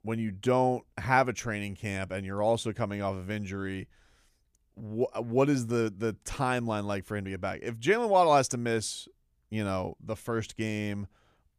when you don't have a training camp and you're also coming off of injury, wh- what is the the timeline like for him to get back? if jalen waddell has to miss, you know, the first game